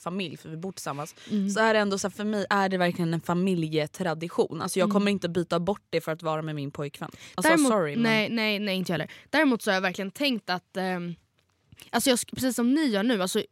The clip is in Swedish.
familj för vi bor tillsammans. Mm. Så är det ändå så här, för mig är det verkligen en familjetradition. Alltså, jag mm. kommer inte byta bort det för att vara med min pojkvän. Alltså, Däremot, sorry. Nej, nej, nej inte heller. Däremot så har jag verkligen tänkt att eh, Alltså jag sk- precis som ni gör nu, alltså